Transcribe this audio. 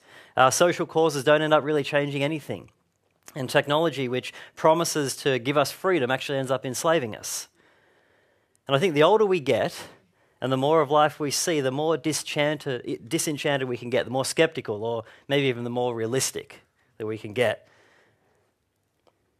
Our social causes don't end up really changing anything. And technology, which promises to give us freedom, actually ends up enslaving us. And I think the older we get and the more of life we see, the more disenchanted we can get, the more skeptical, or maybe even the more realistic that we can get.